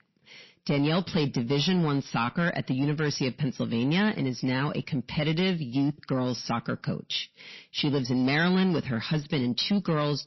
Danielle played Division 1 soccer at the University of Pennsylvania and is now a competitive youth girls soccer coach. She lives in Maryland with her husband and two girls,